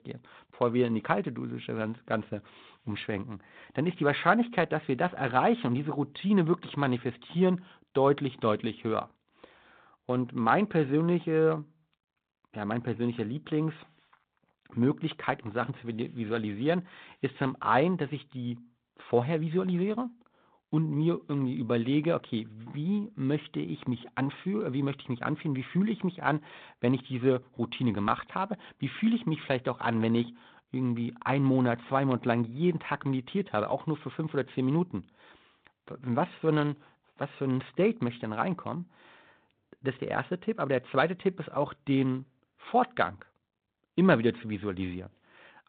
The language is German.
gehen, bevor wir in die kalte Dusche das ganze umschwenken, dann ist die Wahrscheinlichkeit, dass wir das erreichen und diese Routine wirklich manifestieren, deutlich deutlich höher. Und mein persönliche ja, mein persönlicher Lieblingsmöglichkeit, um Sachen zu visualisieren, ist zum einen, dass ich die vorher visualisiere und mir irgendwie überlege, okay, wie möchte ich mich anfühlen? Wie möchte ich mich anfühlen? Wie fühle ich mich an, wenn ich diese Routine gemacht habe? Wie fühle ich mich vielleicht auch an, wenn ich irgendwie ein Monat, zwei Monate lang jeden Tag meditiert habe, auch nur für fünf oder zehn Minuten? Was für einen, was für einen State möchte dann reinkommen? Das ist der erste Tipp. Aber der zweite Tipp ist auch den Fortgang immer wieder zu visualisieren.